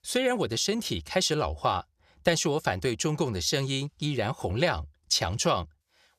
虽然我的身体开始老化，但是我反对中共的声音依然洪亮、强壮